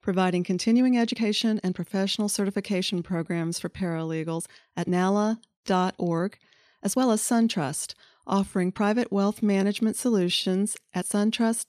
providing continuing education and professional certification programs for paralegals at nala.org, as well as SunTrust, offering private wealth management solutions at